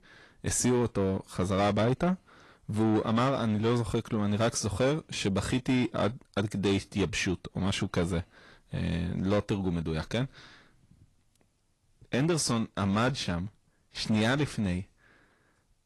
הסיעו אותו חזרה הביתה, והוא אמר, אני לא זוכר כלום, אני רק זוכר שבכיתי עד, עד כדי התייבשות או משהו כזה, אה, לא תרגום מדויק, כן? אנדרסון עמד שם, שנייה לפני,